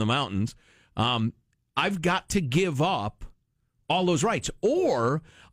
the mountains. Um, I've got to give up. All those rights, or